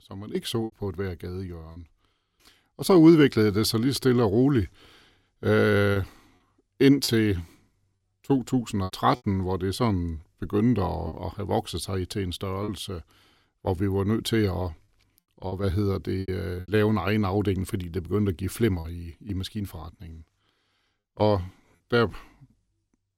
som man ikke så på et hver gade Og så udviklede det sig lige så stille og roligt øh, indtil 2013, hvor det sådan begyndte at, at have vokset sig i til en størrelse, hvor vi var nødt til at og hvad hedder det, lave en egen afdeling, fordi det begyndte at give flimmer i, i maskinforretningen. Og der